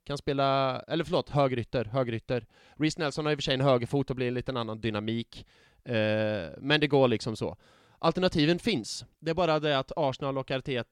kan spela, eller förlåt, högrytter. högerytter. Reece Nelson har i och för sig en högerfot, och blir lite en lite annan dynamik, men det går liksom så. Alternativen finns, det är bara det att Arsenal och